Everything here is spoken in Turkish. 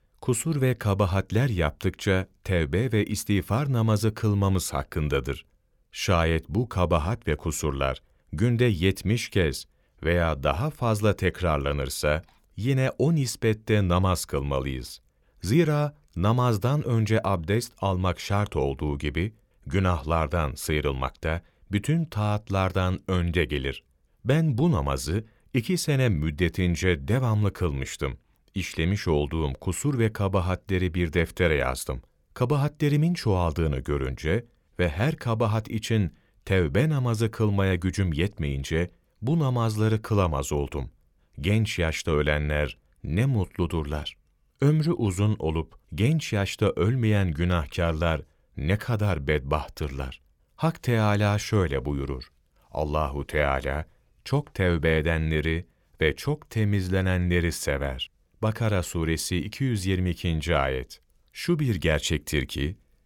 kusur ve kabahatler yaptıkça tevbe ve istiğfar namazı kılmamız hakkındadır. Şayet bu kabahat ve kusurlar günde yetmiş kez veya daha fazla tekrarlanırsa, yine o nispette namaz kılmalıyız. Zira namazdan önce abdest almak şart olduğu gibi, günahlardan sıyrılmakta, bütün taatlardan önde gelir. Ben bu namazı iki sene müddetince devamlı kılmıştım. İşlemiş olduğum kusur ve kabahatleri bir deftere yazdım. Kabahatlerimin çoğaldığını görünce ve her kabahat için tevbe namazı kılmaya gücüm yetmeyince bu namazları kılamaz oldum. Genç yaşta ölenler ne mutludurlar. Ömrü uzun olup genç yaşta ölmeyen günahkarlar ne kadar bedbahtırlar. Hak Teala şöyle buyurur. Allahu Teala çok tevbe edenleri ve çok temizlenenleri sever. Bakara Suresi 222. ayet. Şu bir gerçektir ki